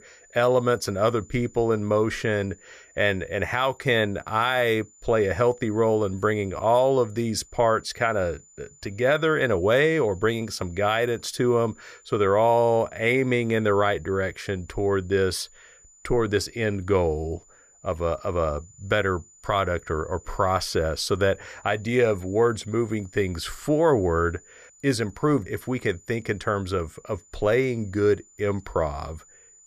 elements and other people in motion and and how can i play a healthy role in bringing all of these parts kind of together in a way or bringing some guidance to them so they're all aiming in the right direction toward this toward this end goal of a, of a better product or, or process so that idea of words moving things forward is improved if we can think in terms of, of playing good improv